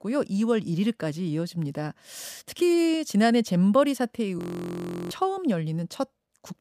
2월 1일까지 이어집니다. 특히 지난해 잼버리 사태 이후에 처음 열리는 첫